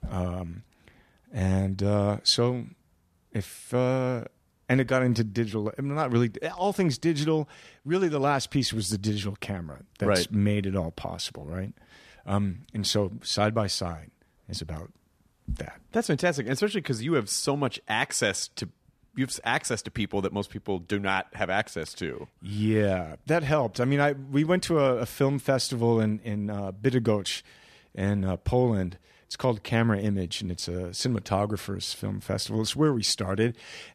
and uh, so if. Uh, and it got into digital I mean, not really all things digital. really the last piece was the digital camera that right. made it all possible, right? Um, and so side by side is' about that. That's fantastic. And especially because you have so much access to you' have access to people that most people do not have access to. Yeah, that helped. I mean, I, we went to a, a film festival in Bidagouch in, uh, in uh, Poland it's called camera image and it's a cinematographers film festival it's where we started